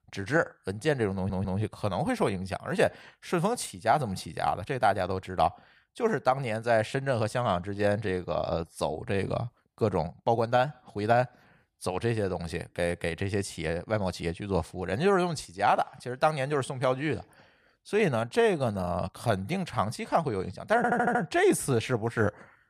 纸质文件这种东西可能会受影响，而且顺风起家怎么起家的？这大家都知道，就是当年在深圳和香港之间，这个走这个各种报关单、回单，走这些东西，给给这些企业外贸企业去做服务，人家就是用起家的。其实当年就是送票据的，所以呢，这个呢肯定长期看会有影响，但是这次是不是